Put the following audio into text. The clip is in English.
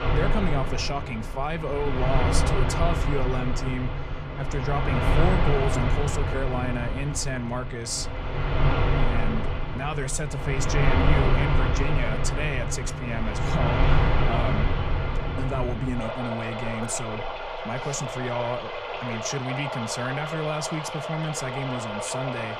They're coming off a shocking 5 0 loss to a tough ULM team after dropping four goals on Coastal Carolina in San Marcos. And now they're set to face JMU in Virginia today at 6 p.m. as well. Um, and that will be an in away in a game. So, my question for y'all I mean, should we be concerned after last week's performance? That game was on Sunday.